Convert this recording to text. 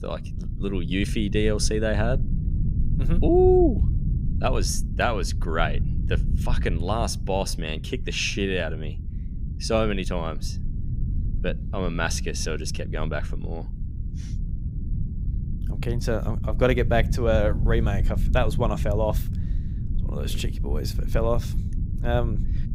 like little Yuffie DLC they had. Mm-hmm. Ooh, that was that was great. The fucking last boss man kicked the shit out of me, so many times. But I'm a masochist, so I just kept going back for more. I'm keen to. I've got to get back to a remake. That was one I fell off. I was one of those cheeky boys that fell off. um